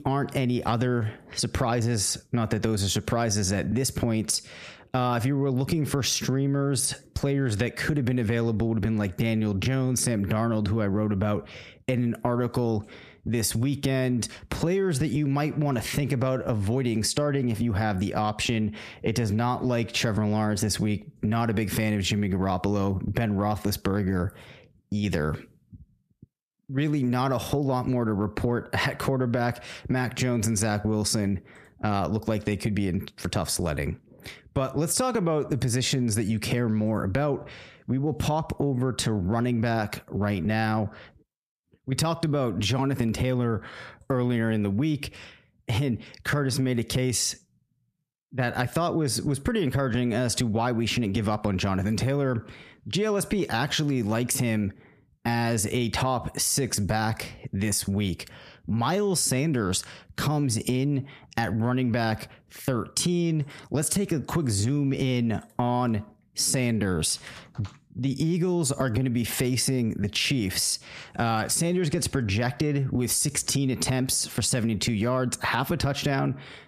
aren't any other surprises. Not that those are surprises at this point. Uh, if you were looking for streamers, players that could have been available would have been like Daniel Jones, Sam Darnold, who I wrote about. In an article this weekend, players that you might want to think about avoiding starting if you have the option. It does not like Trevor Lawrence this week. Not a big fan of Jimmy Garoppolo, Ben Roethlisberger either. Really, not a whole lot more to report at quarterback. Mac Jones and Zach Wilson uh, look like they could be in for tough sledding. But let's talk about the positions that you care more about. We will pop over to running back right now. We talked about Jonathan Taylor earlier in the week and Curtis made a case that I thought was was pretty encouraging as to why we shouldn't give up on Jonathan Taylor. GLSP actually likes him as a top 6 back this week. Miles Sanders comes in at running back 13. Let's take a quick zoom in on Sanders. The Eagles are going to be facing the Chiefs. Uh, Sanders gets projected with 16 attempts for 72 yards, half a touchdown,